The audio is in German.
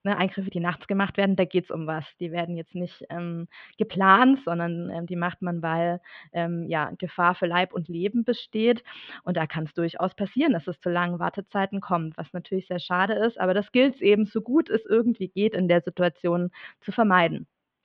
Ne, Eingriffe, die nachts gemacht werden, da geht es um was. Die werden jetzt nicht ähm, geplant, sondern ähm, die macht man, weil ähm, ja, Gefahr für Leib und Leben besteht. Und da kann es durchaus passieren, dass es zu langen Wartezeiten kommt, was natürlich sehr schade ist. Aber das gilt es eben, so gut es irgendwie geht, in der Situation zu vermeiden.